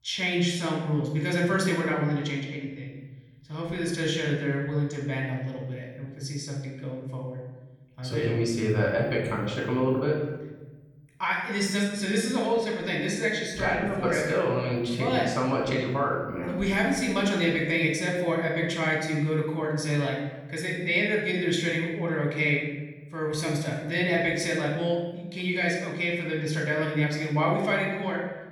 change some rules because at first they were not willing to change anything. So hopefully this does show that they're willing to bend a little bit and we can see something going forward. Uh, so, they, can we say that Epic kind of shook them a little bit? I, this doesn't so this is a whole separate thing. This is actually starting yeah, but epic. still I mean change, somewhat change of heart you know we haven't seen much on the epic thing except for epic tried to go to court and say like Because they, they ended up getting the restraining order okayed for some stuff And then epic said like well Can you guys okay for them to start downloading the apps again while we fight in court?